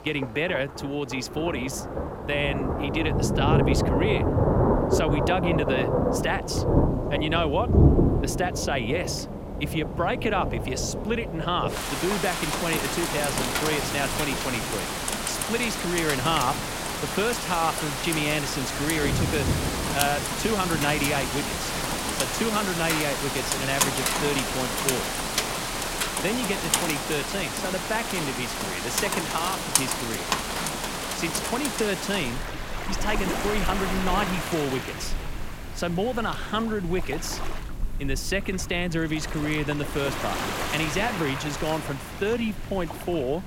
getting better towards his 40s than he did at the start of his career. so we dug into the stats, and you know what? the stats say yes. if you break it up, if you split it in half, debuted back in 20, 2003, it's now 2023, split his career in half, the first half of jimmy anderson's career, he took a uh, 288 wickets. So 288 wickets at an average of 30.4. Then you get to 2013. So the back end of his career, the second half of his career. Since 2013, he's taken 394 wickets. So more than 100 wickets in the second stanza of his career than the first part. And his average has gone from